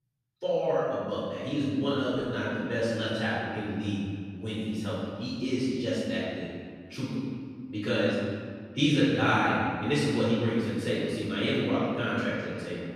far above that he is one of if not the best left tackle in the league when he's healthy he is just that good truthfully because he's a guy and this is what he brings to the table see miami brought the contract to the table